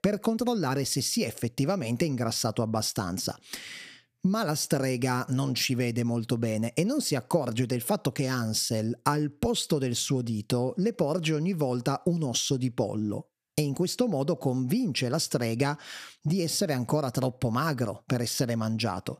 per controllare se si è effettivamente ingrassato abbastanza. Ma la strega non ci vede molto bene e non si accorge del fatto che Ansel, al posto del suo dito, le porge ogni volta un osso di pollo e in questo modo convince la strega di essere ancora troppo magro per essere mangiato.